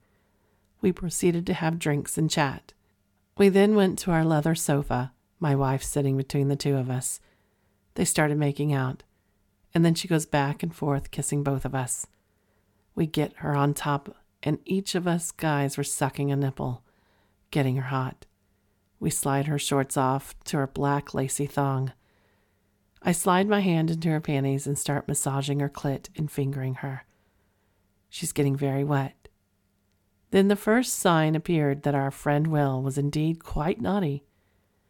We proceeded to have drinks and chat. We then went to our leather sofa, my wife sitting between the two of us. They started making out, and then she goes back and forth, kissing both of us. We get her on top, and each of us guys were sucking a nipple, getting her hot. We slide her shorts off to her black lacy thong. I slide my hand into her panties and start massaging her clit and fingering her. She's getting very wet. Then the first sign appeared that our friend Will was indeed quite naughty.